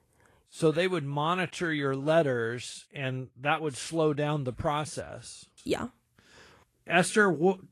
So they would monitor your letters and that would slow down the process. Yeah. Esther, wh-